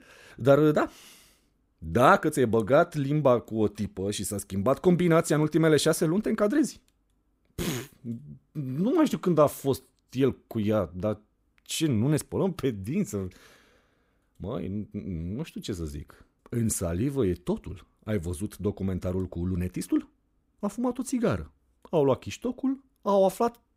Dar da, dacă ți-ai băgat limba cu o tipă și s-a schimbat combinația în ultimele șase luni, te încadrezi. Pff, nu mai știu când a fost el cu ea, dar ce, nu ne spălăm pe dință? Măi, nu știu ce să zic. În salivă e totul. Ai văzut documentarul cu lunetistul? A fumat o țigară. Au luat chiștocul, au aflat